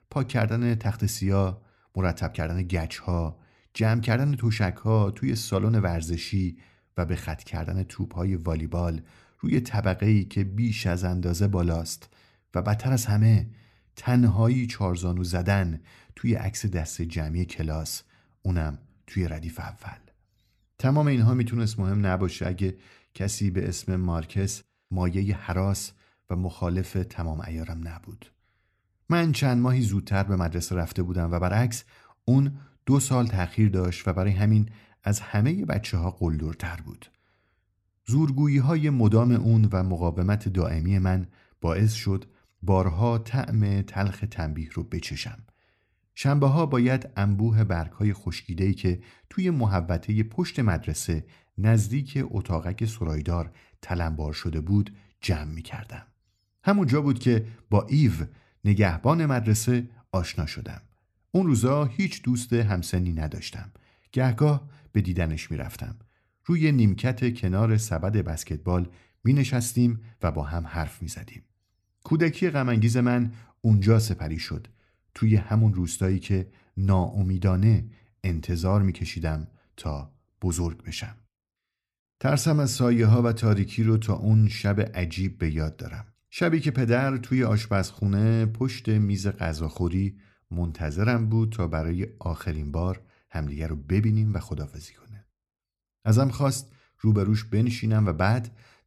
پاک کردن تخت سیاه مرتب کردن گچ ها جمع کردن توشکها ها توی سالن ورزشی و به خط کردن توپ های والیبال روی طبقه ای که بیش از اندازه بالاست و بدتر از همه تنهایی چارزانو زدن توی عکس دست جمعی کلاس اونم توی ردیف اول تمام اینها میتونست مهم نباشه اگه کسی به اسم مارکس مایه حراس و مخالف تمام ایارم نبود من چند ماهی زودتر به مدرسه رفته بودم و برعکس اون دو سال تاخیر داشت و برای همین از همه بچه ها قلدورتر بود زورگویی های مدام اون و مقاومت دائمی من باعث شد بارها طعم تلخ تنبیه رو بچشم شنبهها باید انبوه برگ های خشکیده ای که توی محبته پشت مدرسه نزدیک اتاقک سرایدار تلمبار شده بود جمع می کردم. بود که با ایو نگهبان مدرسه آشنا شدم. اون روزا هیچ دوست همسنی نداشتم. گهگاه به دیدنش می رفتم. روی نیمکت کنار سبد بسکتبال می نشستیم و با هم حرف می زدیم. کودکی غمانگیز من اونجا سپری شد توی همون روستایی که ناامیدانه انتظار میکشیدم تا بزرگ بشم. ترسم از سایه ها و تاریکی رو تا اون شب عجیب به یاد دارم. شبی که پدر توی آشپزخونه پشت میز غذاخوری منتظرم بود تا برای آخرین بار همدیگر رو ببینیم و خدافزی کنه. ازم خواست روبروش بنشینم و بعد